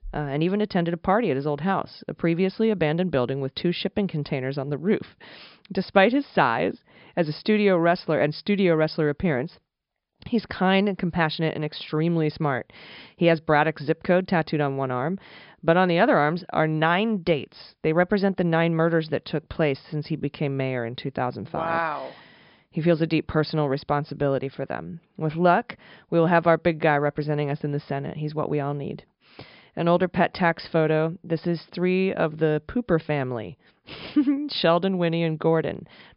uh, and even attended a party at his old house, a previously abandoned building with two shipping containers on the roof. Despite his size as a studio wrestler and studio wrestler appearance, he's kind and compassionate and extremely smart. He has Braddock's zip code tattooed on one arm. But on the other arms are nine dates. They represent the nine murders that took place since he became mayor in 2005. Wow. He feels a deep personal responsibility for them. With luck, we will have our big guy representing us in the Senate. He's what we all need. An older pet tax photo. This is three of the Pooper family Sheldon, Winnie, and Gordon.